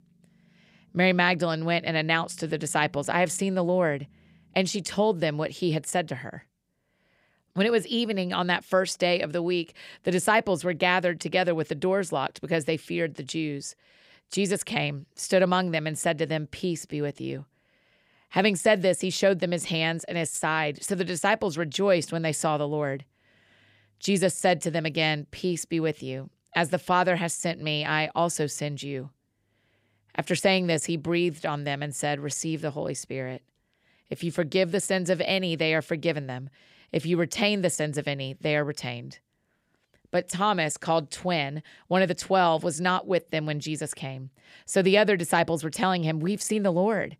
Mary Magdalene went and announced to the disciples, I have seen the Lord. And she told them what he had said to her. When it was evening on that first day of the week, the disciples were gathered together with the doors locked because they feared the Jews. Jesus came, stood among them, and said to them, Peace be with you. Having said this, he showed them his hands and his side. So the disciples rejoiced when they saw the Lord. Jesus said to them again, Peace be with you. As the Father has sent me, I also send you. After saying this, he breathed on them and said, Receive the Holy Spirit. If you forgive the sins of any, they are forgiven them. If you retain the sins of any, they are retained. But Thomas, called Twin, one of the twelve, was not with them when Jesus came. So the other disciples were telling him, We've seen the Lord.